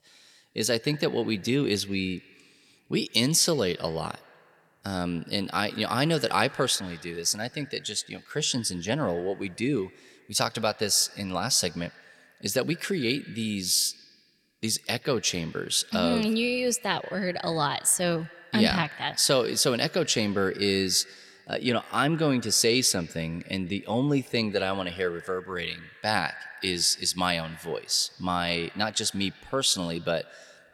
Is I think that what we do is we we insulate a lot. Um and I you know I know that I personally do this, and I think that just you know Christians in general, what we do, we talked about this in the last segment, is that we create these these echo chambers of mm, you use that word a lot, so unpack yeah. that. So so an echo chamber is uh, you know, I'm going to say something, and the only thing that I want to hear reverberating back is is my own voice. My not just me personally, but